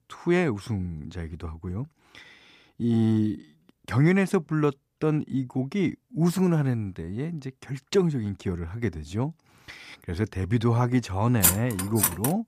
우승자이기도 하고요. 이 경연에서 불렀던 떤이 곡이 우승을 하는데에 이제 결정적인 기여를 하게 되죠. 그래서 데뷔도 하기 전에 이 곡으로